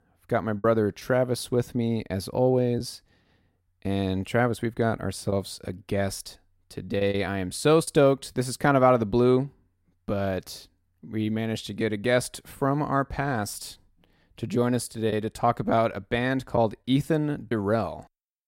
got my brother Travis with me, as always. And, Travis, we've got ourselves a guest today. I am so stoked. This is kind of out of the blue, but we managed to get a guest from our past. To join us today to talk about a band called Ethan Durrell,